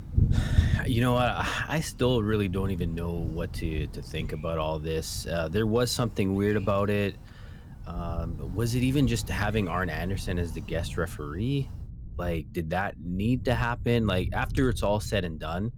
You know, I, I still really don't even know what to to think about all this. Uh, there was something weird about it. Um, was it even just having Arn Anderson as the guest referee? Like, did that need to happen? Like, after it's all said and done,